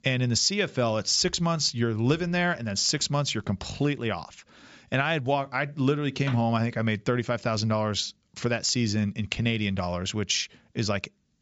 and in the CFL, it's six months you're living there, and then six months you're completely off. And I had walked. I literally came home. I think I made thirty five thousand dollars for that season in Canadian dollars, which is like